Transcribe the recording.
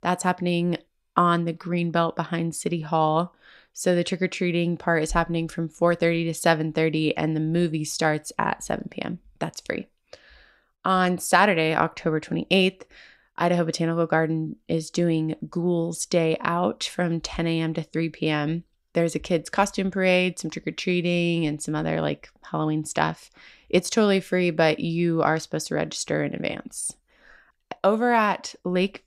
that's happening on the green belt behind city hall so the trick-or-treating part is happening from 4.30 to 7.30 and the movie starts at 7 p.m that's free on saturday october 28th idaho botanical garden is doing ghouls day out from 10 a.m to 3 p.m there's a kids' costume parade, some trick or treating, and some other like Halloween stuff. It's totally free, but you are supposed to register in advance. Over at